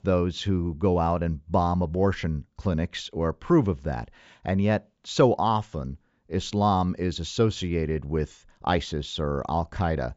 those who go out and bomb abortion clinics or approve of that. And yet, so often, Islam is associated with ISIS or Al Qaeda.